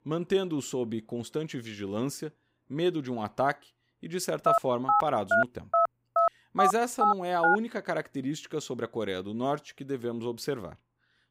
mantendo-os sob constante vigilância, medo de um ataque e, de certa forma, parados no tempo. Mas essa não é a única característica sobre a Coreia do Norte que devemos observar.